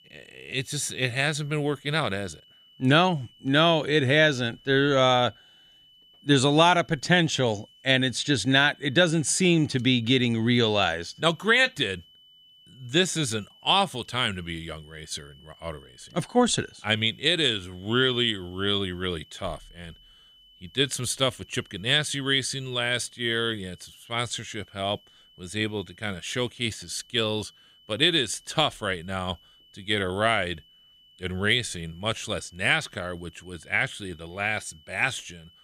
It just—it hasn't been working out, has it? No, no, it hasn't. There, uh, there's a lot of potential, and it's just not—it doesn't seem to be getting realized. Now, granted, this is an awful time to be a young racer in auto racing. Of course it is. I mean, it is really, really, really tough. And he did some stuff with Chip Ganassi Racing last year. He had some sponsorship help was able to kind of showcase his skills. But it is tough right now. To get a ride in racing, much less NASCAR, which was actually the last bastion